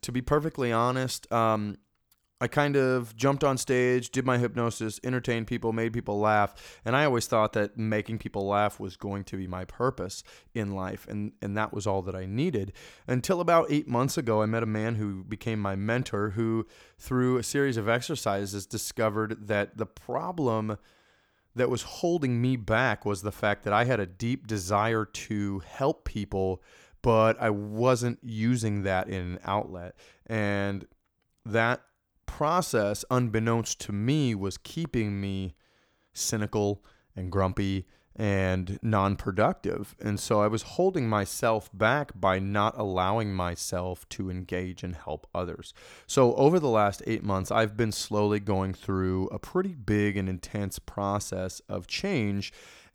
to be perfectly honest, um I kind of jumped on stage, did my hypnosis, entertained people, made people laugh. And I always thought that making people laugh was going to be my purpose in life. And, and that was all that I needed. Until about eight months ago, I met a man who became my mentor who, through a series of exercises, discovered that the problem that was holding me back was the fact that I had a deep desire to help people, but I wasn't using that in an outlet. And that Process unbeknownst to me was keeping me cynical and grumpy and non productive, and so I was holding myself back by not allowing myself to engage and help others. So, over the last eight months, I've been slowly going through a pretty big and intense process of change,